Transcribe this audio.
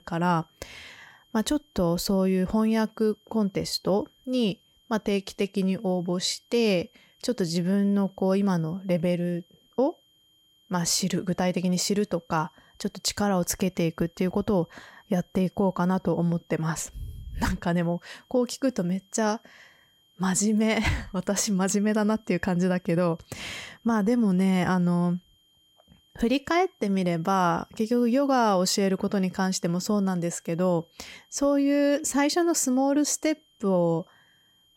から、まあちょっとそういう翻訳コンテストに、まあ定期的に応募して、ちょっと自分のこう今のレベルを、まあ知る、具体的に知るとか、ちょっと力をつけていくっていうことをやっていこうかなと思ってます。なんかで、ね、も、こう聞くとめっちゃ真面目。私真面目だなっていう感じだけど、まあでもね、あの、振り返ってみれば、結局ヨガを教えることに関してもそうなんですけど、そういう最初のスモールステップを